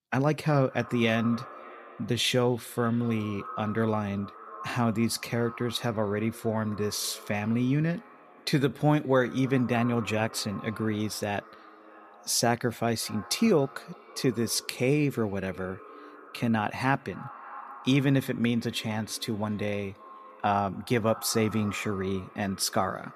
I like how, at the end, the show firmly underlined how these characters have already formed this family unit. To the point where even Daniel Jackson agrees that sacrificing Teal'c to this cave or whatever cannot happen, even if it means a chance to one day um, give up saving Cherie and Skara.